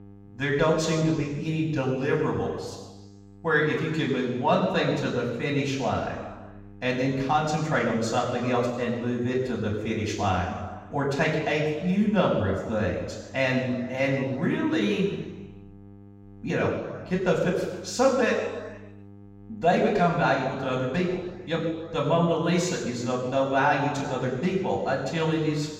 there don't seem to be any deliverables where if you can move one thing to the finish line and then concentrate on something else and move it to the finish line or take a few number of things and and really you know get those so that they become valuable to other people yep the Mona Lisa is of no value to other people until it is